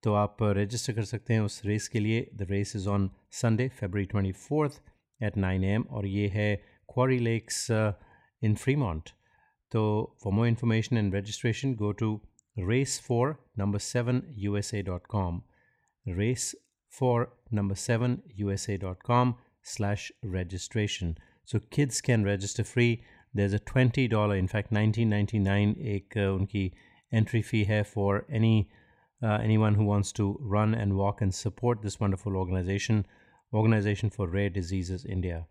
तो आप रजिस्टर कर सकते हैं उस रेस के लिए the race is on Sunday February twenty fourth eight nine M और ये है क्वारी लेक्स इन फ्री तो for more information and registration go to race for number seven U S A dot com race For number seven USA.com slash registration. So kids can register free. There's a $20, in fact, $19.99 ek, uh, unki entry fee hai for any uh, anyone who wants to run and walk and support this wonderful organization, Organization for Rare Diseases India.